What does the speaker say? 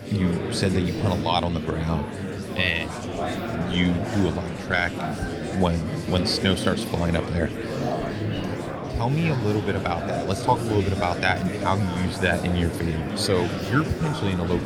you said that you hunt a lot on the ground and you do a lot of tracking when, when the snow starts flying up there. Tell me a little bit about that. Let's talk a little bit about that and how you use that in your favor. So you're potentially in a